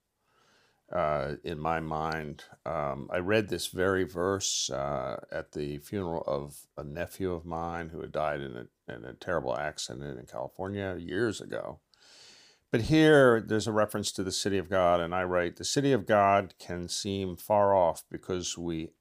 uh, in my mind um, i read this very verse uh, at the funeral of a nephew of mine who had died in a, in a terrible accident in california years ago but here, there's a reference to the city of God, and I write: the city of God can seem far off because we